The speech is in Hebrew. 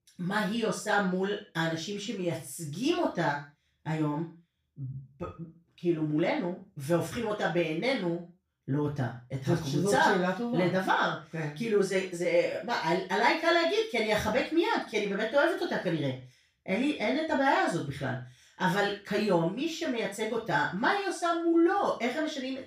מה היא עושה מול האנשים שמייצגים אותה היום, ב, ב, ב, ב, כאילו מולנו, והופכים אותה בעינינו, לא אותה. את הקבוצה לדבר. זאת שאלה טובה. לדבר. כן. כאילו, זה... זה מה, על, עליי קל להגיד, כי אני אחבק מיד, כי אני באמת אוהבת אותה כנראה. אין, לי, אין את הבעיה הזאת בכלל. אבל כיום, מי שמייצג אותה, מה היא עושה מולו? איך הם משנים